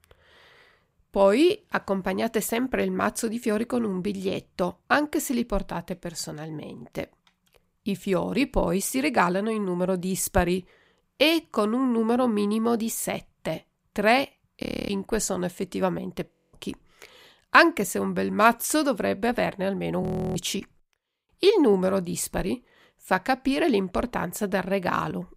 Poi accompagnate sempre il mazzo di fiori con un biglietto, anche se li portate personalmente. I fiori poi si regalano in numero dispari e con un numero minimo di 7. 3 5 sono effettivamente pochi, anche se un bel mazzo dovrebbe averne almeno 11. Il numero dispari fa capire l'importanza del regalo.